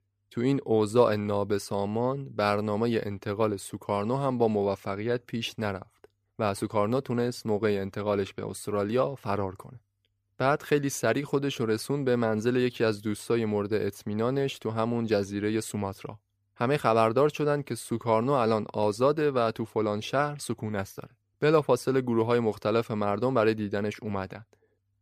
تو این اوضاع نابسامان برنامه انتقال سوکارنو هم با موفقیت پیش نرفت و سوکارنو تونست موقع انتقالش به استرالیا فرار کنه بعد خیلی سریع خودش رو رسون به منزل یکی از دوستای مورد اطمینانش تو همون جزیره سوماترا. همه خبردار شدن که سوکارنو الان آزاده و تو فلان شهر سکونت داره. بلافاصله گروههای مختلف مردم برای دیدنش اومدن.